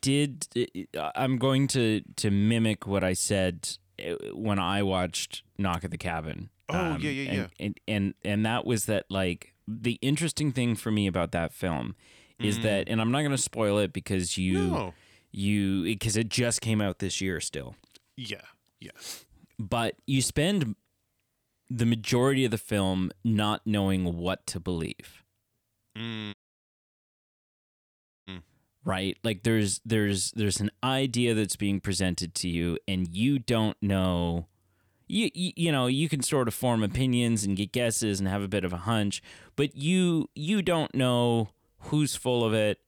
did. I'm going to, to mimic what I said when I watched Knock at the Cabin. Oh um, yeah yeah yeah. And, and and and that was that. Like the interesting thing for me about that film is mm-hmm. that, and I'm not going to spoil it because you no. you because it just came out this year still. Yeah. Yeah. but you spend the majority of the film not knowing what to believe mm. right like there's there's there's an idea that's being presented to you and you don't know you, you you know you can sort of form opinions and get guesses and have a bit of a hunch but you you don't know who's full of it